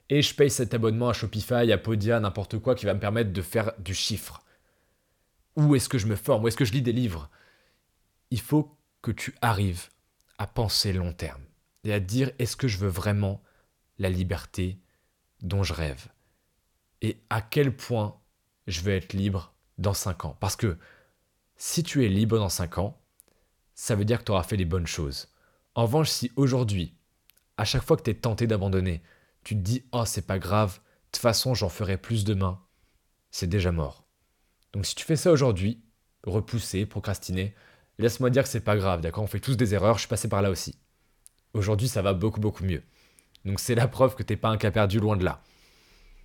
et je paye cet abonnement à Shopify, à Podia, n'importe quoi qui va me permettre de faire du chiffre où est-ce que je me forme Où est-ce que je lis des livres Il faut que tu arrives à penser long terme et à te dire est-ce que je veux vraiment la liberté dont je rêve Et à quel point je veux être libre dans 5 ans Parce que si tu es libre dans 5 ans, ça veut dire que tu auras fait les bonnes choses. En revanche, si aujourd'hui, à chaque fois que tu es tenté d'abandonner, tu te dis ⁇ Oh, c'est pas grave, de toute façon j'en ferai plus demain ⁇ c'est déjà mort. Donc si tu fais ça aujourd'hui, repousser, procrastiner, laisse-moi dire que c'est pas grave, d'accord On fait tous des erreurs, je suis passé par là aussi. Aujourd'hui ça va beaucoup beaucoup mieux. Donc c'est la preuve que t'es pas un cas perdu loin de là.